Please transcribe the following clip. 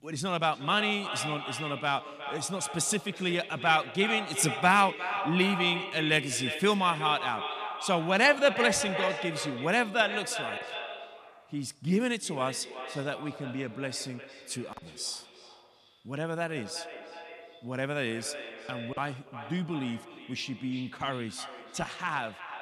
it's not about money. It's not. It's not about. It's not specifically about giving. It's about leaving a legacy. Fill my heart out. So whatever the blessing God gives you, whatever that looks like, He's given it to us so that we can be a blessing to others. Whatever that is, whatever that is, and what I do believe we should be encouraged to have